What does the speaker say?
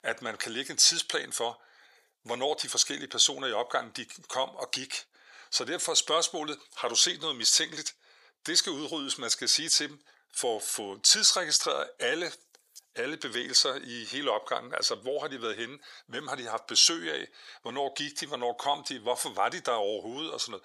at man kan lægge en tidsplan for, hvornår de forskellige personer i opgangen de kom og gik. Så derfor er spørgsmålet, har du set noget mistænkeligt? Det skal udryddes, man skal sige til dem, for at få tidsregistreret alle, alle bevægelser i hele opgangen. Altså, hvor har de været henne? Hvem har de haft besøg af? Hvornår gik de? Hvornår kom de? Hvorfor var de der overhovedet? Og